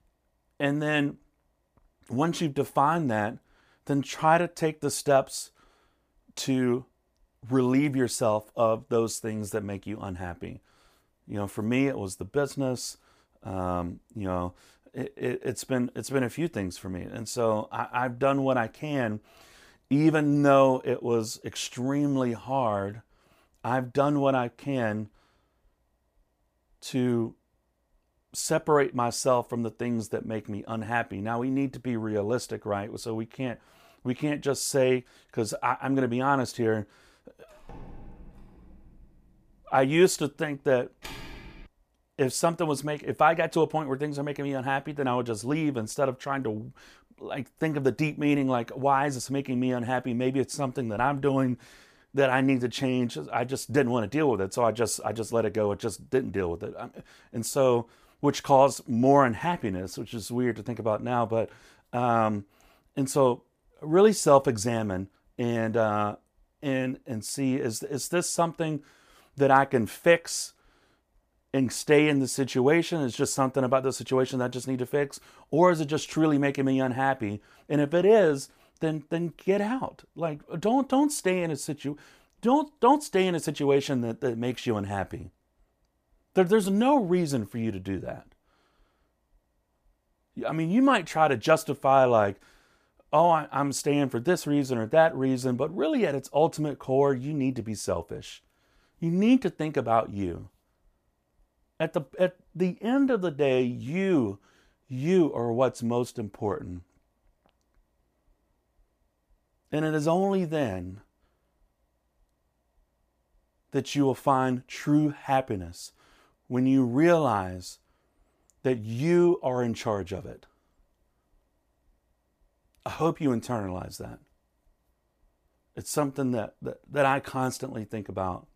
and then once you've defined that then try to take the steps to relieve yourself of those things that make you unhappy you know for me it was the business um, you know it, it, it's been it's been a few things for me and so I, i've done what i can even though it was extremely hard i've done what i can to separate myself from the things that make me unhappy now we need to be realistic right so we can't we can't just say because i'm going to be honest here i used to think that if something was make if i got to a point where things are making me unhappy then i would just leave instead of trying to like think of the deep meaning like why is this making me unhappy maybe it's something that i'm doing that i need to change i just didn't want to deal with it so i just i just let it go it just didn't deal with it and so which cause more unhappiness, which is weird to think about now, but um, and so really self-examine and uh, and and see is is this something that I can fix and stay in the situation? Is it just something about the situation that I just need to fix, or is it just truly making me unhappy? And if it is, then then get out. Like don't don't stay in a situ- don't don't stay in a situation that, that makes you unhappy. There's no reason for you to do that. I mean, you might try to justify, like, oh, I'm staying for this reason or that reason, but really, at its ultimate core, you need to be selfish. You need to think about you. At the, at the end of the day, you, you are what's most important. And it is only then that you will find true happiness. When you realize that you are in charge of it, I hope you internalize that. It's something that, that, that I constantly think about